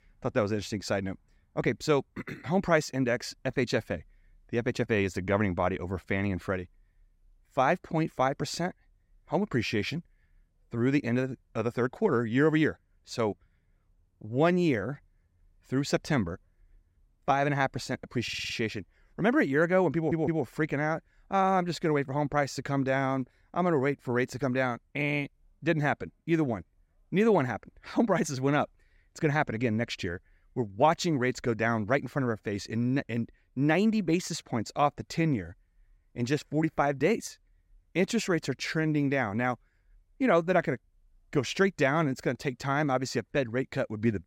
I thought that was an interesting side note. Okay, so Home Price Index, FHFA. The FHFA is the governing body over Fannie and Freddie. 5.5% home appreciation through the end of the, of the third quarter, year over year. So, one year through September, 5.5% appreciation. Remember a year ago when people were freaking out? Oh, I'm just going to wait for home prices to come down. I'm going to wait for rates to come down. And eh, didn't happen. Either one. Neither one happened. Home prices went up. It's going to happen again next year. We're watching rates go down right in front of our face in, in 90 basis points off the 10 year in just 45 days. Interest rates are trending down. Now, you know, they're not going Go straight down, and it's going to take time. Obviously, a Fed rate cut would be the